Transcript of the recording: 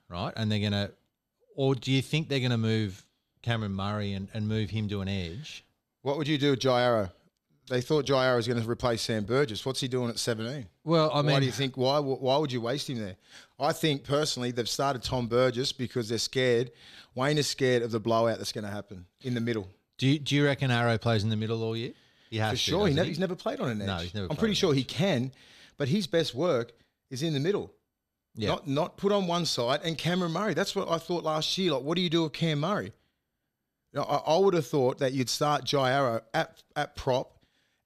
right? And they're going to, or do you think they're going to move Cameron Murray and, and move him to an edge? What would you do with Jairo? They thought Jairo was going to replace Sam Burgess. What's he doing at seventeen? Well, I why mean, why do you think? Why, why would you waste him there? I think personally they've started Tom Burgess because they're scared. Wayne is scared of the blowout that's going to happen in the middle. Do you, do you reckon Arrow plays in the middle all year? He has for to. Sure, be, he he he's he? never played on an edge. No, he's never. Played I'm pretty an sure edge. he can, but his best work is in the middle. Yep. Not, not put on one side and Cameron Murray. That's what I thought last year. Like, what do you do with Cam Murray? You know, I, I would have thought that you'd start Jai Arrow at, at prop